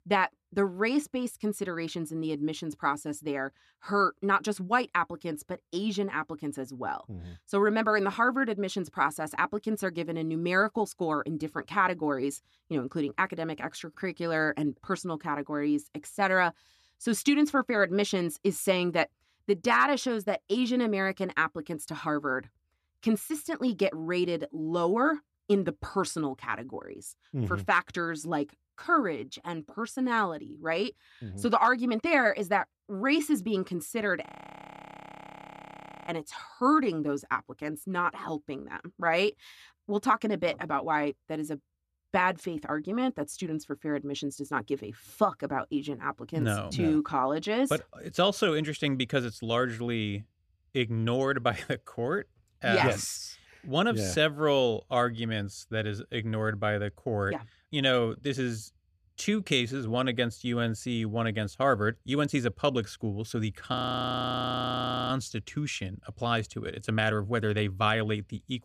that the race-based considerations in the admissions process there hurt not just white applicants but Asian applicants as well. Mm-hmm. So remember in the Harvard admissions process applicants are given a numerical score in different categories, you know, including academic, extracurricular and personal categories, etc. So Students for Fair Admissions is saying that the data shows that Asian American applicants to Harvard Consistently get rated lower in the personal categories mm-hmm. for factors like courage and personality, right? Mm-hmm. So the argument there is that race is being considered and it's hurting those applicants, not helping them, right? We'll talk in a bit about why that is a bad faith argument. That Students for Fair Admissions does not give a fuck about Asian applicants no. to yeah. colleges. But it's also interesting because it's largely ignored by the court. As- yes. One of yeah. several arguments that is ignored by the court. Yeah. You know, this is two cases, one against UNC, one against Harvard. UNC is a public school, so the Constitution applies to it. It's a matter of whether they violate the